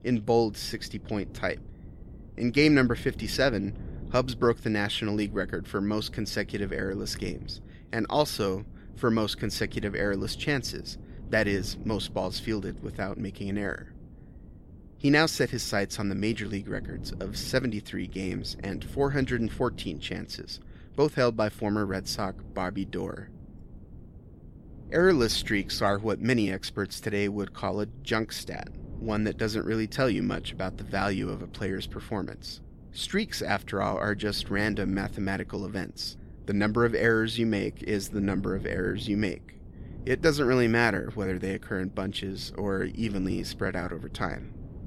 in bold 60 point type in game number 57 hubs broke the national league record for most consecutive errorless games and also for most consecutive errorless chances that is most balls fielded without making an error he now set his sights on the major league records of 73 games and 414 chances, both held by former Red Sox Bobby Dorr. Errorless streaks are what many experts today would call a junk stat, one that doesn't really tell you much about the value of a player's performance. Streaks, after all, are just random mathematical events. The number of errors you make is the number of errors you make. It doesn't really matter whether they occur in bunches or evenly spread out over time.